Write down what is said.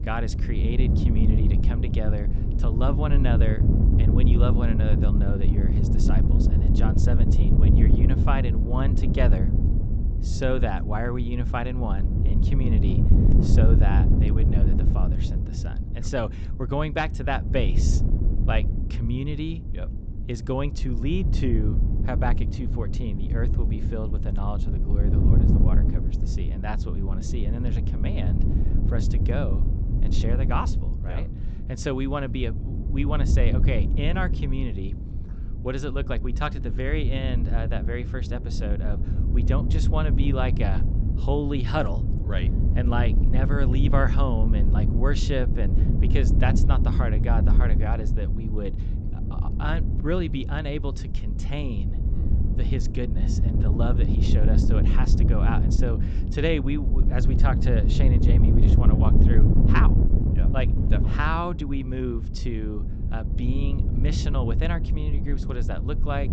God has created community to come together to love one another and when you love one another they'll know that you're his disciples and then john 17 when you're unified in one together so that why are we unified mm-hmm. in one in community so that they would know that the father sent the son and okay. so we're going back to that base like community yep. is going to lead to habakkuk 2.14 the earth will be filled with the knowledge of the glory of the lord as the water covers the mm-hmm. sea and that's what we want to see and then there's a command for us to go and share the gospel right yeah. and so we want to be a we want to say okay in our community what does it look like we talked at the very end uh, that very first episode of we don't just want to be like a holy huddle right and like never leave our home and like worship and because that's not the heart of god the heart of god is that we would uh, uh, really be unable to contain mm his goodness and the love that he showed us so it has to go out and so today we as we talk to shane and jamie we just want to walk through how yeah like definitely. how do we move to uh, being missional within our community groups what does that look